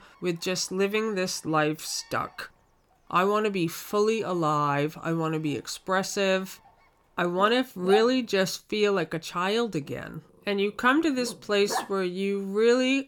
with just living this life stuck. I wanna be fully alive. I wanna be expressive. I wanna really just feel like a child again. And you come to this place where you really